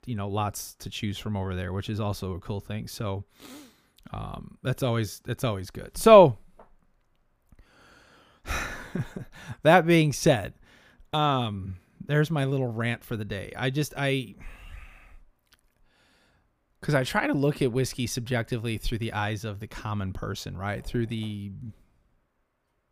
you know, lots to choose from over there, which is also a cool thing. So um that's always that's always good. So that being said, um, there's my little rant for the day. I just, I, cause I try to look at whiskey subjectively through the eyes of the common person, right? Through